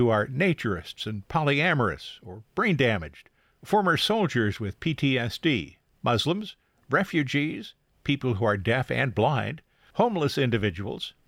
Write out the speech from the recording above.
are naturists and polyamorous or brain damaged, former soldiers with PTSD, Muslims, refugees, people who are deaf and blind. Homeless individuals,